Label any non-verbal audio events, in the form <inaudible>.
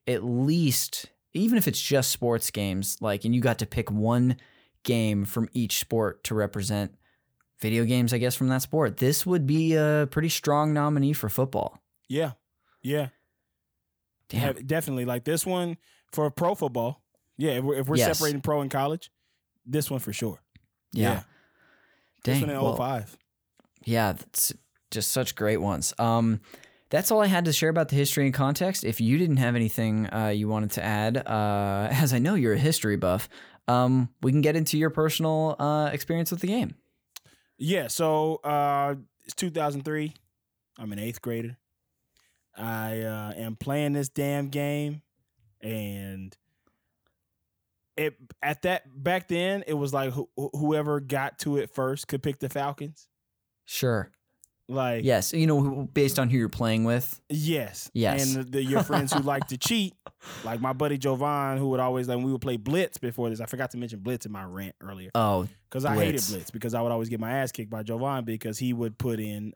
at least even if it's just sports games like and you got to pick one game from each sport to represent video games I guess from that sport, this would be a pretty strong nominee for football. Yeah. Yeah. Damn. yeah definitely like this one for pro football. Yeah, if we're, if we're yes. separating pro and college, this one for sure. Yeah, yeah. definitely. Well, oh five. Yeah, that's just such great ones. Um, that's all I had to share about the history and context. If you didn't have anything uh, you wanted to add, uh, as I know you're a history buff, um, we can get into your personal uh, experience with the game. Yeah, so uh, it's two thousand three. I'm an eighth grader. I uh, am playing this damn game, and. It at that back then it was like wh- whoever got to it first could pick the Falcons. Sure. Like yes, you know based on who you're playing with. Yes. Yes. And the, the, your friends who like <laughs> to cheat, like my buddy Jovan, who would always like we would play Blitz before this. I forgot to mention Blitz in my rant earlier. Oh. Because I hated Blitz because I would always get my ass kicked by Jovan because he would put in